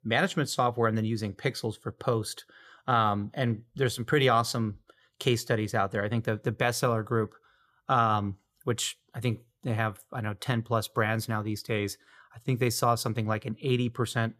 Management software, and then using Pixels for post. Um, and there's some pretty awesome case studies out there. I think the the Bestseller Group, um, which I think they have, I don't know 10 plus brands now these days. I think they saw something like an 80 percent